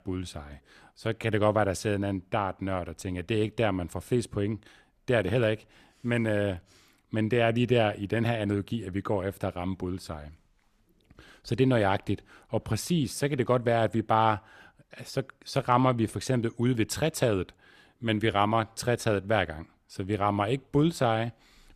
bullseye. Så kan det godt være, at der sidder en anden dartnørd og tænker, at det er ikke der, man får flest point. Det er det heller ikke. Men, men det er lige der i den her analogi, at vi går efter at ramme bullseye. Så det er nøjagtigt. Og præcis, så kan det godt være, at vi bare, så, så rammer vi for eksempel ude ved trætaget, men vi rammer trætaget hver gang. Så vi rammer ikke bullseye,